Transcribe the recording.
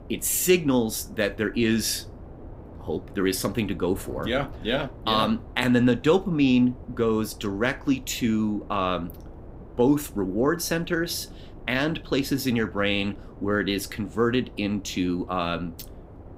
it signals that there is hope, there is something to go for. Yeah, yeah. yeah. Um, and then the dopamine goes directly to um, both reward centers and places in your brain where it is converted into um,